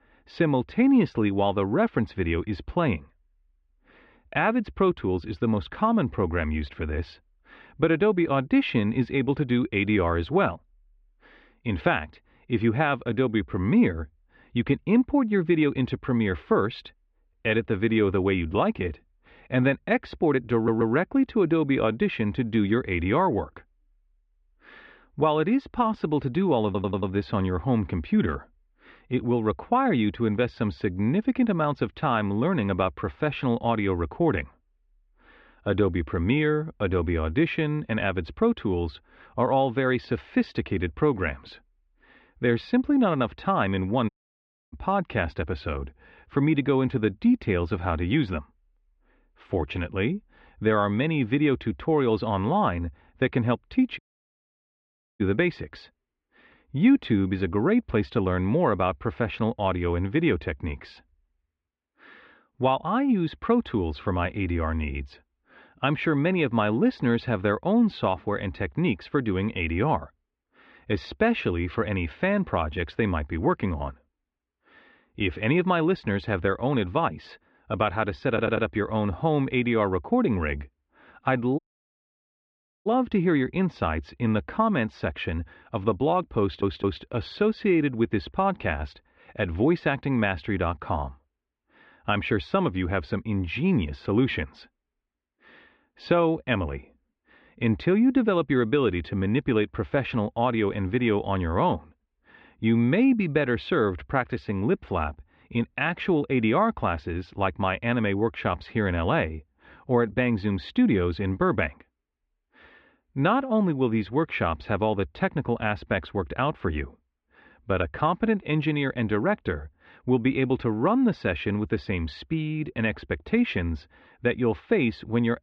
simultaneously while the reference video is playing. Avid's Pro Tools is the most common program used for this, but Adobe Audition is able to do ADR as well. In fact, if you have Adobe Premiere, you can import your video into Premiere first, edit the video the way you'd like it, and then export it directly to Adobe Audition to do your ADR work. While it is possible to do all of this on your home computer, it will require you to invest some significant amounts of time learning about professional audio recording. Adobe Premiere, Adobe Audition, and Avid's Pro Tools are all very sophisticated programs. There's simply not enough time in one podcast episode for me to go into the details of how to use them. Fortunately, there are many video tutorials online that can help teach you the basics. YouTube is a great place to learn more about professional audio and video techniques. While I use Pro Tools for my ADR needs, I'm sure many of my listeners have their own software and techniques for doing ADR, especially for any fan projects they might be working on. If any of my listeners have their own advice about how to set up your own home ADR recording rig, I'd love to hear your insights in the comments section of the blog post associated with this podcast at voiceactingmastery.com. I'm sure some of you have some ingenious solutions. So, Emily, until you develop your ability to manipulate professional audio and video on your own, you may be better served practicing lip flap in actual ADR classes like my anime workshops here in LA or at BangZoom Studios in Burbank. Not only will these workshops have all the technical aspects worked out for you, but a competent engineer and director will be able to run the session with the same speed and expectations that you'll face when you're